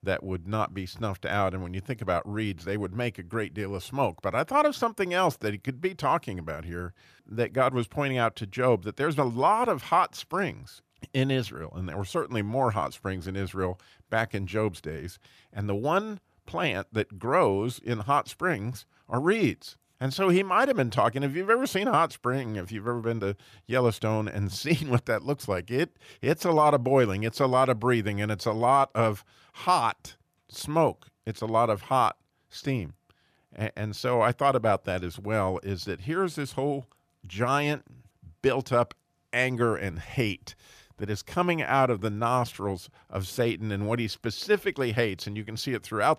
that would not be snuffed out. And when you think about reeds, they would make a great deal of smoke. But I thought of something else that he could be talking about here that God was pointing out to Job that there's a lot of hot springs. In Israel, and there were certainly more hot springs in Israel back in Job's days. And the one plant that grows in hot springs are reeds. And so he might have been talking. If you've ever seen a hot spring, if you've ever been to Yellowstone and seen what that looks like, it it's a lot of boiling, it's a lot of breathing, and it's a lot of hot smoke. It's a lot of hot steam. And so I thought about that as well. Is that here's this whole giant built-up anger and hate. That is coming out of the nostrils of Satan and what he specifically hates. And you can see it throughout